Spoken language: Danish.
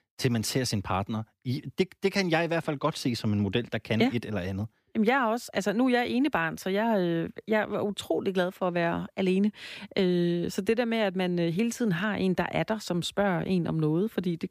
til man ser sin partner. I, det, det kan jeg i hvert fald godt se som en model, der kan yeah. et eller andet jeg er også, altså nu er jeg ene barn, så jeg var jeg utrolig glad for at være alene. Så det der med, at man hele tiden har en, der er der, som spørger en om noget, fordi det